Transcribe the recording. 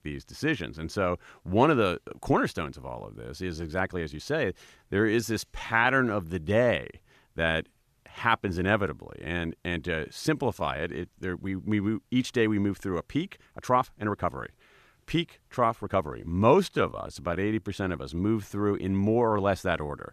these decisions. And so one of the cornerstones of all of this is exactly as you say there is this pattern of the day that happens inevitably. And, and to simplify it, it there, we, we, we, each day we move through a peak, a trough, and a recovery. Peak trough recovery. Most of us, about 80% of us, move through in more or less that order.